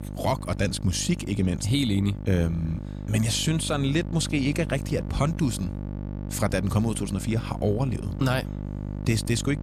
rock og dansk musik, ikke mindst. Helt enig. Øhm, men jeg synes sådan lidt måske ikke rigtigt, at Pondusen fra da den kom ud i 2004 har overlevet. Nej. Det, det er sgu